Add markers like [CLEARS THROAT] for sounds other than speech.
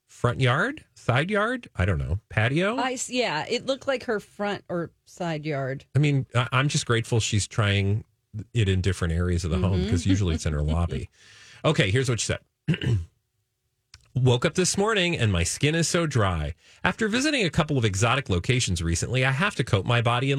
front yard, side yard. I don't know patio. I, yeah, it looked like her front or side yard. I mean, I, I'm just grateful she's trying it in different areas of the mm-hmm. home because usually it's in her [LAUGHS] lobby. Okay, here's what she said. [CLEARS THROAT] Woke up this morning and my skin is so dry. After visiting a couple of exotic locations recently, I have to coat my body in